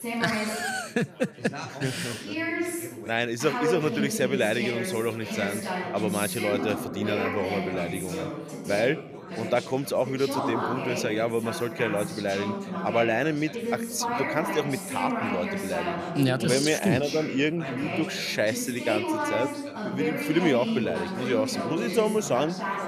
Nein, ist auch, ist auch natürlich sehr beleidigend und soll auch nicht sein. Aber manche Leute verdienen einfach auch mal Beleidigungen. Weil, und da kommt es auch wieder zu dem Punkt, wo ich sage, ja, aber man sollte keine Leute beleidigen. Aber alleine mit Aktien... Du kannst ja auch mit Taten Leute beleidigen. Ja, das und wenn ist mir stimmt. einer dann irgendwie durch Scheiße die ganze Zeit, fühle ich mich auch beleidigt, muss ich auch sagen. Muss ich jetzt auch mal sagen,